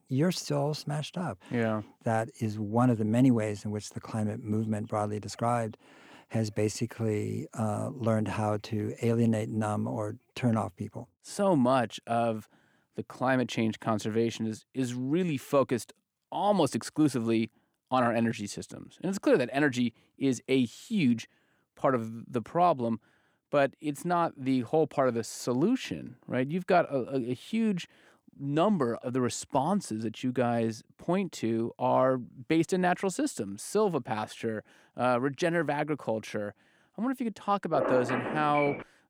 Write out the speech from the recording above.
you're still all smashed up yeah. that is one of the many ways in which the climate movement broadly described has basically uh, learned how to alienate numb or turn off people so much of the climate change conservation is, is really focused almost exclusively on our energy systems. And it's clear that energy is a huge part of the problem, but it's not the whole part of the solution, right? You've got a, a huge number of the responses that you guys point to are based in natural systems, silva pasture, uh, regenerative agriculture. I wonder if you could talk about those and how,